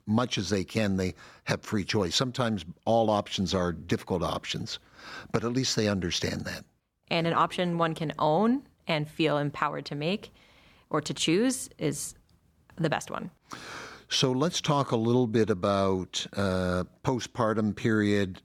much as they can, they have free choice. Sometimes all options are difficult options, but at least they understand that. And an option one can own and feel empowered to make or to choose is the best one so let's talk a little bit about uh, postpartum period